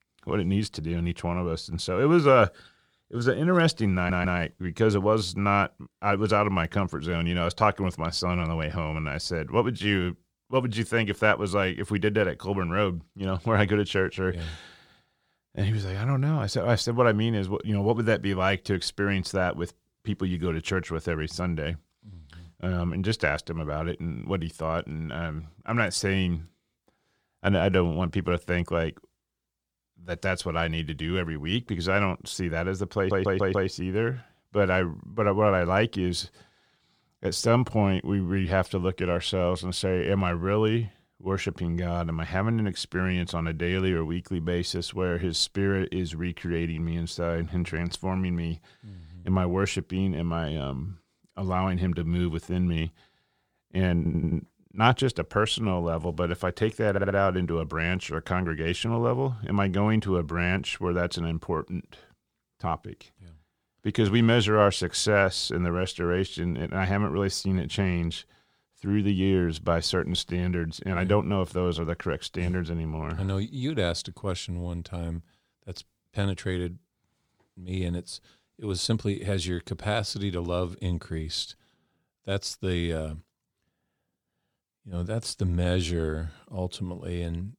what it needs to do in each one of us and so it was a it was an interesting night because it was not I was out of my comfort zone you know I was talking with my son on the way home and I said what would you what would you think if that was like if we did that at colburn road you know where I go to church or yeah. and he was like I don't know I said I said what I mean is what you know what would that be like to experience that with people you go to church with every sunday mm-hmm. um, and just asked him about it and what he thought and um, I'm not saying i don't want people to think like that that's what i need to do every week because i don't see that as the place either but i but what i like is at some point we we have to look at ourselves and say am i really worshiping god am i having an experience on a daily or weekly basis where his spirit is recreating me inside and transforming me mm-hmm. am i worshiping am i um allowing him to move within me and not just a personal level but if i take that out into a branch or a congregational level am i going to a branch where that's an important topic yeah. because we measure our success in the restoration and i haven't really seen it change through the years by certain standards and right. i don't know if those are the correct standards anymore i know you'd asked a question one time that's penetrated me and it's it was simply has your capacity to love increased that's the uh you know that's the measure ultimately, and